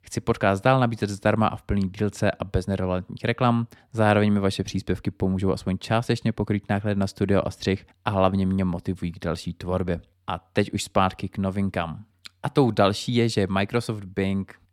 Chci podcast dál nabízet zdarma a v plný dílce a bez nerelevantních reklam. Zároveň mi vaše příspěvky pomůžou aspoň částečně pokryt náklad na studio a střech a hlavně mě motivují k další tvorbě. A teď už zpátky k novinkám. A tou další je, že Microsoft Bing